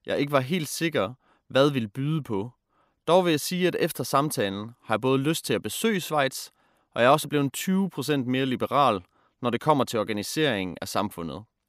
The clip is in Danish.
jeg ikke var helt sikker, hvad ville byde på. Dog vil jeg sige, at efter samtalen har jeg både lyst til at besøge Schweiz, og jeg er også blevet 20% mere liberal, når det kommer til organisering af samfundet.